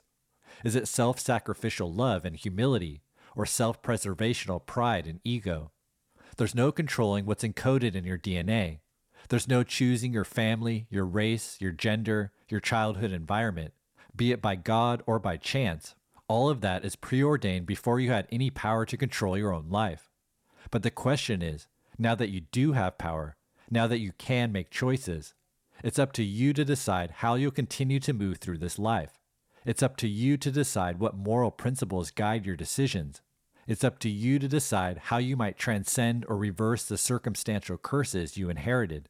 Is it self sacrificial love and humility, or self preservational pride and ego? There's no controlling what's encoded in your DNA, there's no choosing your family, your race, your gender, your childhood environment. Be it by God or by chance, all of that is preordained before you had any power to control your own life. But the question is now that you do have power, now that you can make choices, it's up to you to decide how you'll continue to move through this life. It's up to you to decide what moral principles guide your decisions. It's up to you to decide how you might transcend or reverse the circumstantial curses you inherited.